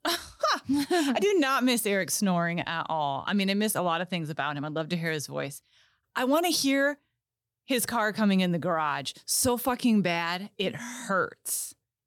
I do not miss Eric snoring at all. I mean, I miss a lot of things about him. I'd love to hear his voice. I want to hear his car coming in the garage so fucking bad. It hurts.